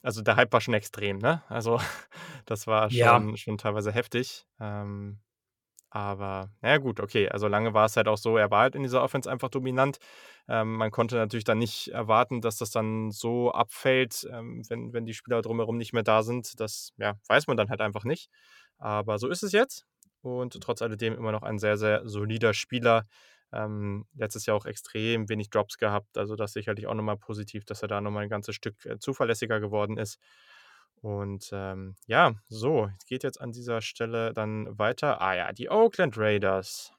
also der Hype war schon extrem, ne? Also, das war schon, ja. schon teilweise heftig. Ähm, aber, na ja gut, okay. Also lange war es halt auch so, er war halt in dieser Offense einfach dominant. Man konnte natürlich dann nicht erwarten, dass das dann so abfällt, wenn, wenn die Spieler drumherum nicht mehr da sind, das ja, weiß man dann halt einfach nicht, aber so ist es jetzt und trotz alledem immer noch ein sehr, sehr solider Spieler, ähm, letztes Jahr auch extrem wenig Drops gehabt, also das ist sicherlich auch nochmal positiv, dass er da nochmal ein ganzes Stück zuverlässiger geworden ist und ähm, ja, so, jetzt geht jetzt an dieser Stelle dann weiter, ah ja, die Oakland Raiders.